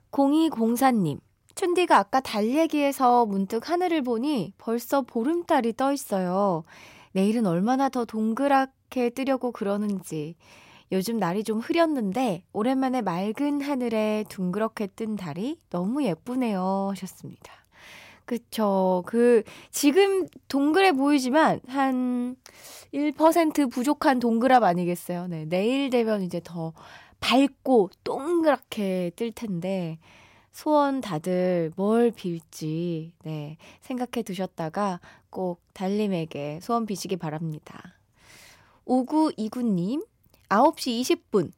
0204님. 춘디가 아까 달 얘기에서 문득 하늘을 보니 벌써 보름달이 떠 있어요. 내일은 얼마나 더 동그랗게 뜨려고 그러는지. 요즘 날이 좀 흐렸는데, 오랜만에 맑은 하늘에 둥그렇게 뜬 달이 너무 예쁘네요. 하셨습니다. 그쵸. 그, 지금 동그래 보이지만, 한1% 부족한 동그랗 아니겠어요. 네. 내일 되면 이제 더 밝고 동그랗게 뜰 텐데. 소원 다들 뭘 빌지, 네, 생각해 두셨다가 꼭달님에게 소원 비시기 바랍니다. 592구님, 9시 20분,